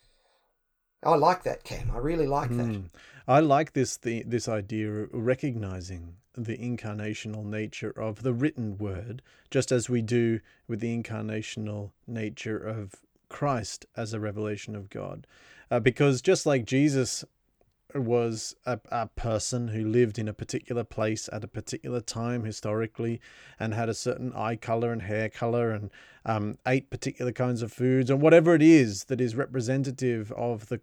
I like that, Cam. I really like mm. that. I like this the this idea of recognizing the incarnational nature of the written word, just as we do with the incarnational nature of Christ as a revelation of God, uh, because just like Jesus. Was a, a person who lived in a particular place at a particular time historically, and had a certain eye colour and hair colour and um, ate particular kinds of foods and whatever it is that is representative of the